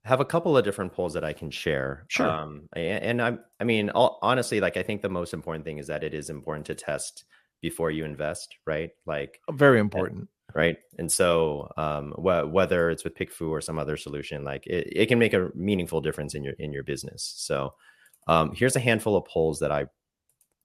Have a couple of different polls that I can share. Sure. Um, and, and i I mean, all, honestly, like I think the most important thing is that it is important to test before you invest, right? Like very important, and, right? And so, um, wh- whether it's with PickFu or some other solution, like it, it can make a meaningful difference in your in your business. So, um, here's a handful of polls that I uh,